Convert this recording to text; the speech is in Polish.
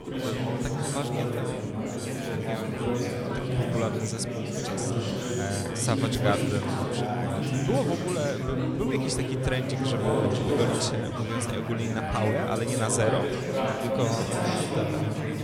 kurde, tak poważnie, to no, nie wiem, był taki popularny zespół wówczas, e, Savage Garden na przykład. Było w ogóle, by, był jakiś taki trendik żeby, żeby golić się, mówiąc najogólniej na pałę, ale nie na zero, tylko na te tam,